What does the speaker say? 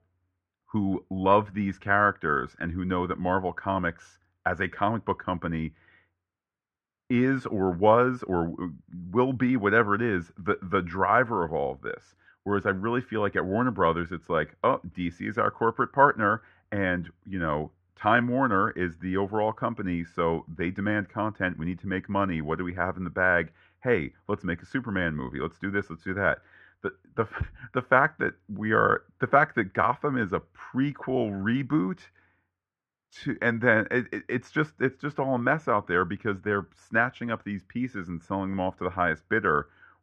who love these characters and who know that Marvel Comics as a comic book company is or was or will be whatever it is the the driver of all of this. Whereas I really feel like at Warner Brothers, it's like, oh, DC is our corporate partner, and you know, Time Warner is the overall company, so they demand content. We need to make money. What do we have in the bag? Hey, let's make a Superman movie. Let's do this. Let's do that. the the The fact that we are the fact that Gotham is a prequel reboot. To, and then it, it's just it's just all a mess out there because they're snatching up these pieces and selling them off to the highest bidder.